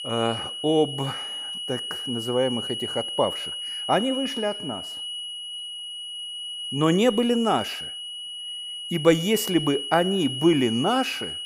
об так называемых этих отпавших. Они вышли от нас, но не были наши. Ибо если бы они были наши,